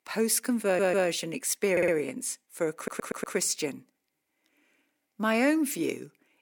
post conversion experience for a Christian. My own view